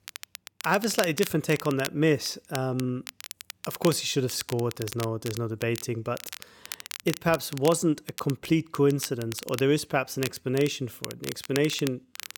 I have a slightly different take on that miss. Um, of course, he should have scored, there's no, there's no debating, but. It perhaps wasn't a complete coincidence, or there is perhaps an explanation for it. The explanation